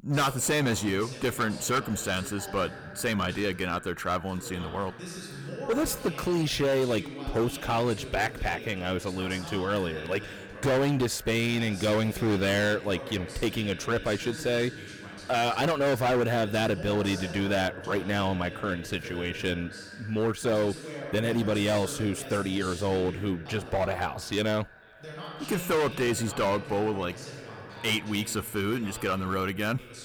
not the same as you, different circumstances, but same idea: getting out there, traveling, seeing the world. Well, that's the cliche like post college backpacking I was alluding to earlier, like going to Spain and going through there, like you know, taking a trip. I should say, uh, I don't know if I would have that ability to do that right now in my current situation, more so than anybody else who's thirty years old who just bought a house, you know. You could fill up Daisy's dog bowl with like eight weeks of food and just get on the road again.